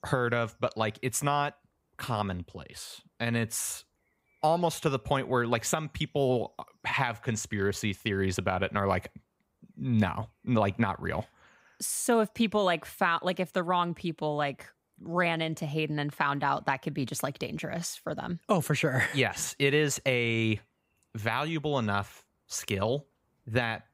heard of, but like it's not commonplace. And it's almost to the point where like some people have conspiracy theories about it and are like no like not real so if people like found like if the wrong people like ran into hayden and found out that could be just like dangerous for them oh for sure yes it is a valuable enough skill that